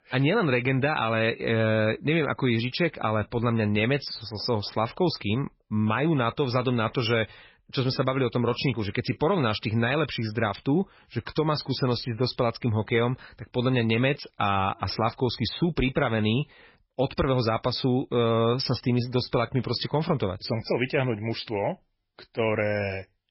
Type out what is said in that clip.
A nielen Regenda, ale neviem ako Jiříček, ale podľa mňa Nemec so, so Slavkovským, majú na to, vzhľadom na to, že čo sme sa bavili o tom ročníku, že keď si porovnáš tých najlepších z draftu, že kto má skúsenosti s dospeláckým hokejom, tak podľa mňa Nemec a, a Slavkovský sú pripravení od prvého zápasu e, sa s tými dospelákmi proste konfrontovať. Som chcel vyťahnuť mužstvo, ktoré